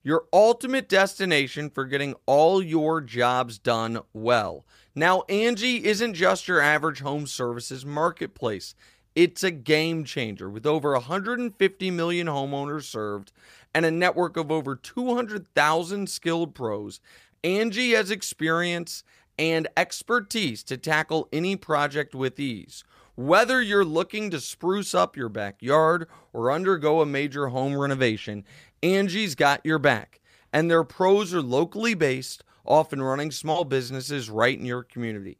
Your ultimate destination for getting all your jobs done well. Now, Angie isn't just your average home services marketplace, it's a game changer. With over 150 million homeowners served and a network of over 200,000 skilled pros, Angie has experience and expertise to tackle any project with ease. Whether you're looking to spruce up your backyard or undergo a major home renovation, Angie's got your back. And their pros are locally based, often running small businesses right in your community.